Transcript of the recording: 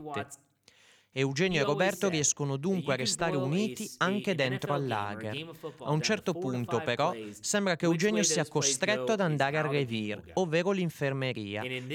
Eugenio e Roberto riescono dunque a restare uniti anche dentro al lager. A un certo punto, però, sembra che Eugenio sia costretto ad andare al revir, ovvero l'infermeria,